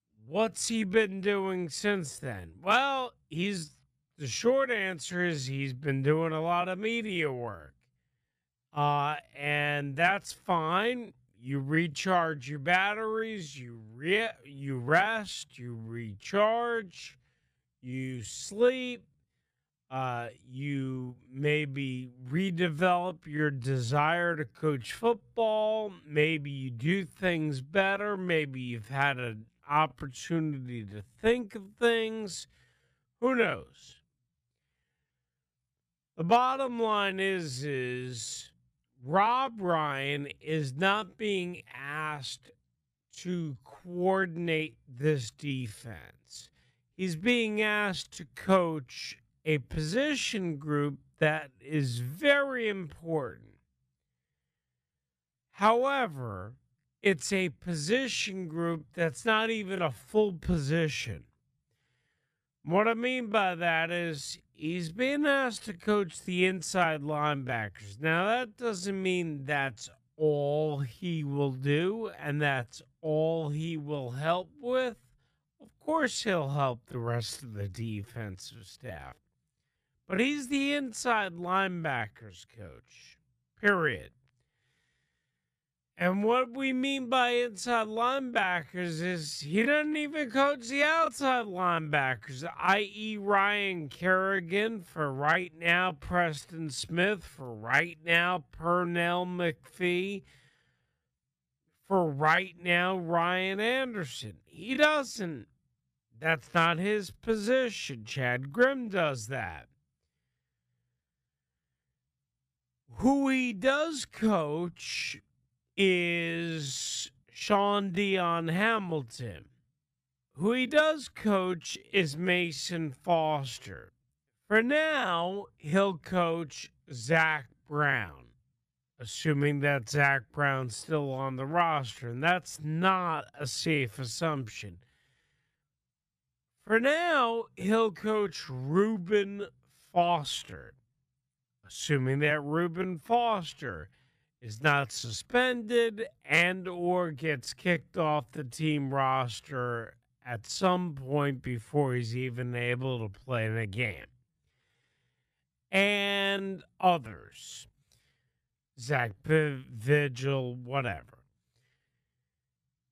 what's he been doing since then? Well, he's the short answer is he's been doing a lot of media work. Uh, and that's fine. You recharge your batteries, you, re- you rest, you recharge, you sleep, uh, you maybe redevelop your desire to coach football. Maybe you do things better, Maybe you've had an opportunity to think of things. Who knows? The bottom line is is, Rob Ryan is not being asked to coordinate this defense. He's being asked to coach a position group that is very important. However, it's a position group that's not even a full position. What I mean by that is he's being asked to coach the inside linebackers. Now, that doesn't mean that's all he will do and that's all he will help with. Of course, he'll help the rest of the defensive staff. But he's the inside linebackers coach, period. And what we mean by inside linebackers is he doesn't even coach the outside linebackers, i.e. Ryan Kerrigan for right now, Preston Smith for right now, Pernell McPhee for right now, Ryan Anderson. He doesn't. That's not his position. Chad Grimm does that. Who he does coach is sean dion hamilton who he does coach is mason foster for now he'll coach zach brown assuming that zach brown's still on the roster and that's not a safe assumption for now he'll coach reuben foster assuming that reuben foster is not suspended and or gets kicked off the team roster at some point before he's even able to play in the game and others zach vigil whatever